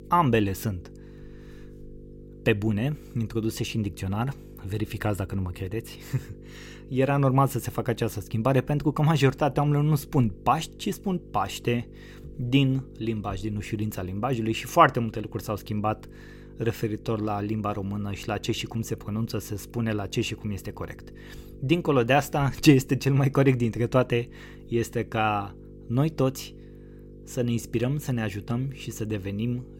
ambele sunt pe bune, introduse și în dicționar, verificați dacă nu mă credeți. Era normal să se facă această schimbare pentru că majoritatea oamenilor nu spun Paști, ci spun Paște din limbaj, din ușurința limbajului și foarte multe lucruri s-au schimbat referitor la limba română și la ce și cum se pronunță, se spune la ce și cum este corect. Dincolo de asta, ce este cel mai corect dintre toate este ca noi toți să ne inspirăm, să ne ajutăm și să devenim